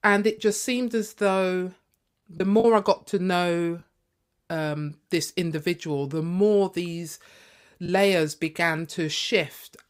And it just seemed as though the more I got to know um, this individual, the more these layers began to shift